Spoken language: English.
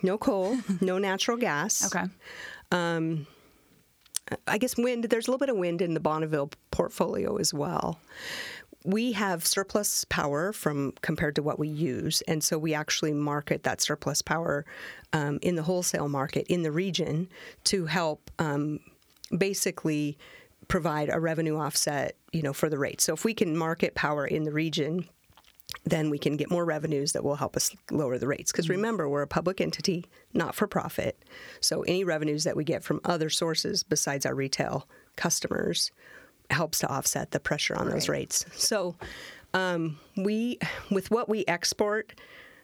no coal, no natural gas. Okay. Um, I guess wind. There's a little bit of wind in the Bonneville portfolio as well. We have surplus power from compared to what we use. and so we actually market that surplus power um, in the wholesale market, in the region to help um, basically provide a revenue offset you know for the rates. So if we can market power in the region, then we can get more revenues that will help us lower the rates. Because mm-hmm. remember, we're a public entity, not for profit. So any revenues that we get from other sources besides our retail customers, Helps to offset the pressure on right. those rates. So, um, we with what we export,